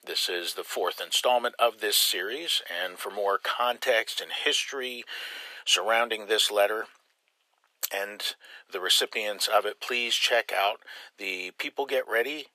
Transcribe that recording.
This is the fourth installment of this series. And for more context and history surrounding this letter and the recipients of it, please check out the People Get Ready,